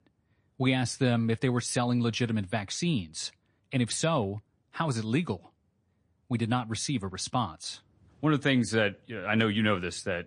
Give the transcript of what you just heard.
We asked them if they were selling legitimate vaccines, and if so, how is it legal? We did not receive a response. One of the things that you know, I know you know this, that,